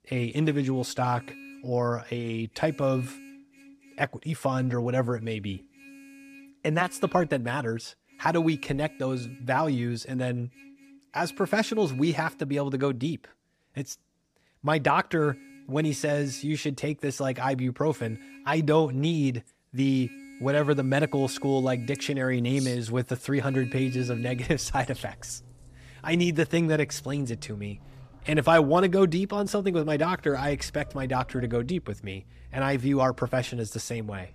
a individual stock or a type of equity fund or whatever it may be and that's the part that matters how do we connect those values and then as professionals we have to be able to go deep it's my doctor when he says you should take this like ibuprofen i don't need the whatever the medical school like dictionary name is with the 300 pages of negative side effects i need the thing that explains it to me and if i want to go deep on something with my doctor i expect my doctor to go deep with me and i view our profession as the same way